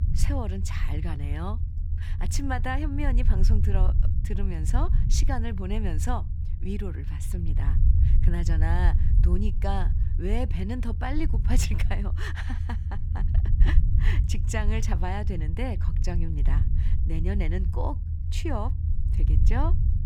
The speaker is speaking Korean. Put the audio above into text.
세월은 잘 가네요. 아침마다 현미 언니 방송 들어, 들으면서 어들 시간을 보내면서 위로를 받습니다. 그나저나, 노니까 왜 배는 더 빨리 고파질까요? 하하 직장을 잡아야 되는데, 걱정입니다. 내년에는 꼭 취업 되겠죠?